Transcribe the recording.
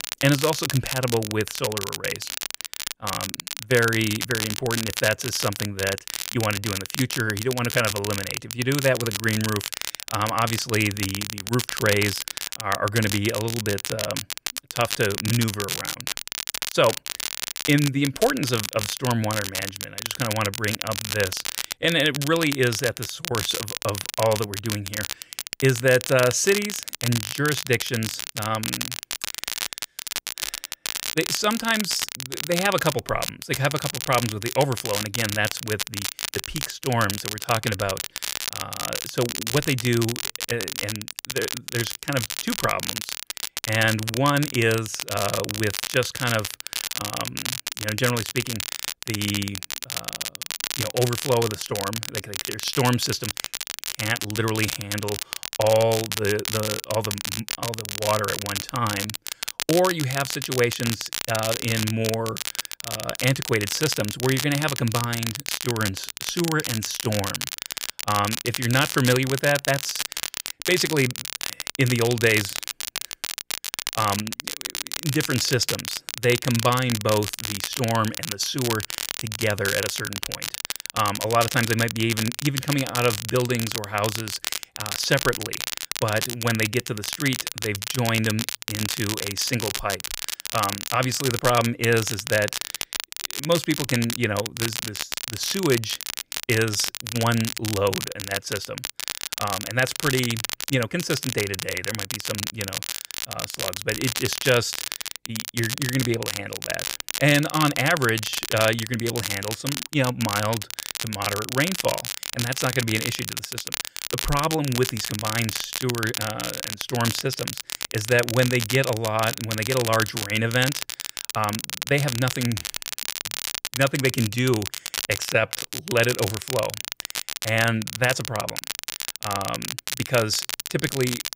And it's also compatible with solar arrays. Um, Very, very important if that's something that you want to do in the future. You don't want to kind of eliminate. If you do that with a green roof, um, obviously the the roof trays are are going to be a little bit um, tough to maneuver around. So, in the importance of, of stormwater management i just kind of want to bring up this and it really is at the source of, of all that we're doing here is that uh, cities and jurisdictions um, they, sometimes they have a couple problems they have a couple problems with the overflow and again that's with the, the peak storms that we're talking about uh, so what they do and there, there's kind of two problems and one is uh, with just kind of um, you know, generally speaking, the uh, you know overflow of the storm, like, like their storm system, can't literally handle all the, the all the all the water at one time. Or you have situations uh, in more uh, antiquated systems where you're going to have a combined sewer and storm. Um, if you're not familiar with that, that's basically in the old days. Um, different systems; they combine both the storm and the sewer together at a certain point. Um, a lot of times, they might be even even coming out of buildings or houses uh, separately, but when they get to the street, they've joined them into a single pipe. Um, obviously, the problem is is that most people can you know this this the sewage is one load in that system, um, and that's pretty you know consistent day to day. There might be some you know. Uh, slugs but it's just you're, you're gonna be able to handle that and on average uh, you're going to be able to handle some you know mild to moderate rainfall and that's not going to be an issue to the system the problem with these combined stu- uh and storm systems is that when they get a lot when they get a large rain event um, they have nothing nothing they can do except let it overflow and that's a problem um, because Typically